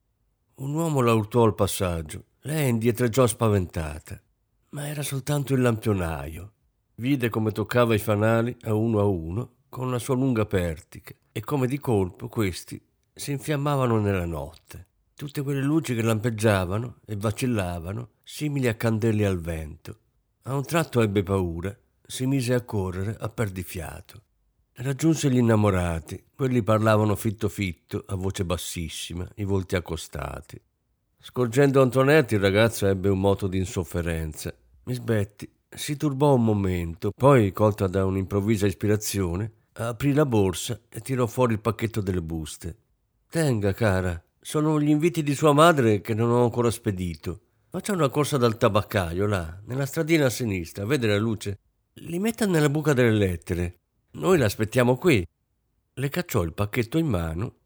Un uomo la urtò al passaggio, lei indietreggiò spaventata, ma era soltanto il lampionaio. Vide come toccava i fanali a uno a uno con la sua lunga pertica e come di colpo questi si infiammavano nella notte. Tutte quelle luci che lampeggiavano e vacillavano, simili a candele al vento. A un tratto ebbe paura, si mise a correre a perdi fiato. Raggiunse gli innamorati, quelli parlavano fitto fitto, a voce bassissima, i volti accostati. Scorgendo Antonetti il ragazzo ebbe un moto di insofferenza. Miss Betty si turbò un momento, poi, colta da un'improvvisa ispirazione, aprì la borsa e tirò fuori il pacchetto delle buste. Tenga, cara, sono gli inviti di sua madre che non ho ancora spedito. Faccia una corsa dal tabaccaio là, nella stradina a sinistra, vede la luce. Li metta nella buca delle lettere. Noi l'aspettiamo qui. Le cacciò il pacchetto in mano